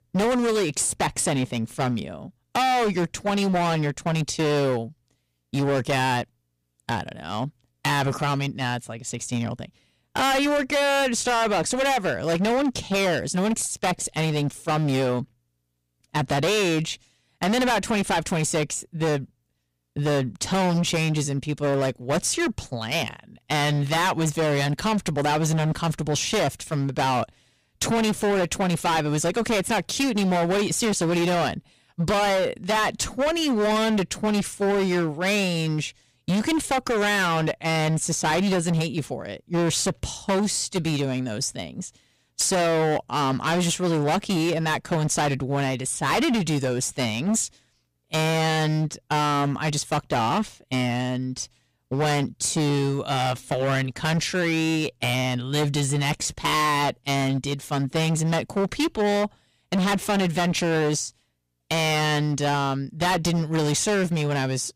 no one really expects anything from you oh you're 21 you're 22 you work at i don't know abercrombie now nah, it's like a 16 year old thing uh, you work at starbucks or whatever like no one cares no one expects anything from you at that age and then about 25 26 the the tone changes and people are like, what's your plan? And that was very uncomfortable. That was an uncomfortable shift from about 24 to 25. It was like, okay, it's not cute anymore. What are you seriously, what are you doing? But that 21 to 24 year range, you can fuck around and society doesn't hate you for it. You're supposed to be doing those things. So um I was just really lucky and that coincided when I decided to do those things and um, i just fucked off and went to a foreign country and lived as an expat and did fun things and met cool people and had fun adventures and um, that didn't really serve me when i was